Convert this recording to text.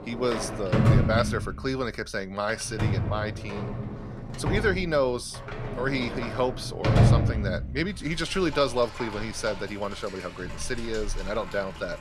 He was the the ambassador for Cleveland. and kept saying my city and my team. So either he knows or he he hopes or something that maybe he just truly does love Cleveland. He said that he wanted to show everybody how great the city is, and I don't doubt that.